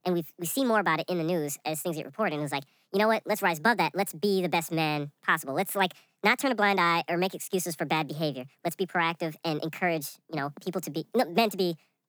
and we've we see more about it in the news as things get reported and it's like you know what let's rise above that let's be the best man possible let's like not turn a blind eye or make excuses for bad behavior let's be proactive and encourage you know people to be you know, men to be